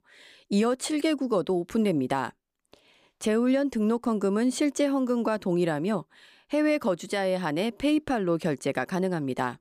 이어 7개 국어도 오픈됩니다. 재훈련 등록 헌금은 실제 헌금과 동일하며, 해외 거주자에 한해 페이팔로 결제가 가능합니다.